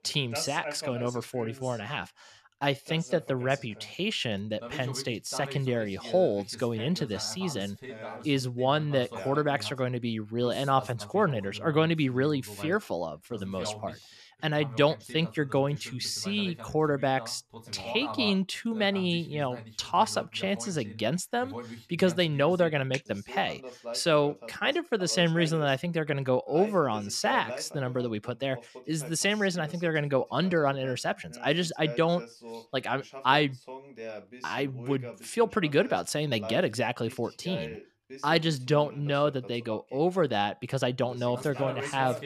team sacks going over 44 and a half i think that the reputation that penn state secondary holds going into this season is one that quarterbacks are going to be really and offense coordinators are going to be really fearful of for the most part and i don't think you're going to see quarterbacks taking too many, you know, toss up chances against them because they know they're going to make them pay. So, kind of for the same reason that I think they're going to go over on sacks, the number that we put there, is the same reason I think they're going to go under on interceptions. I just I don't like I I I would feel pretty good about saying they get exactly 14. I just don't know that they go over that because I don't know if they're going to have